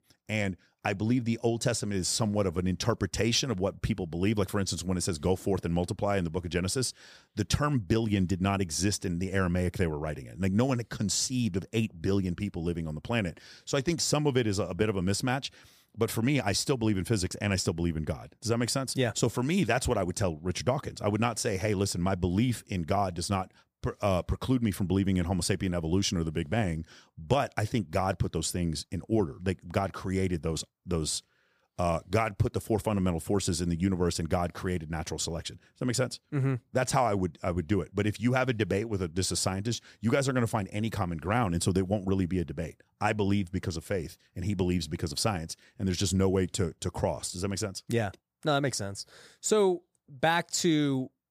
and i believe the old testament is somewhat of an interpretation of what people believe. like, for instance, when it says, go forth and multiply in the book of genesis, the term billion did not exist in the aramaic they were writing it. like, no one had conceived of 8 billion people living on the planet. so i think some of it is a bit of a mismatch. but for me, i still believe in physics and i still believe in god. does that make sense? yeah. so for me, that's what i would tell richard dawkins. i would not say, hey, listen, my belief in god does not per, uh, preclude me from believing in homo sapien evolution or the big bang. but i think god put those things in order. like, god created those. Those, uh, God put the four fundamental forces in the universe, and God created natural selection. Does that make sense? Mm-hmm. That's how I would I would do it. But if you have a debate with a just a scientist, you guys are going to find any common ground, and so there won't really be a debate. I believe because of faith, and he believes because of science, and there's just no way to to cross. Does that make sense? Yeah, no, that makes sense. So back to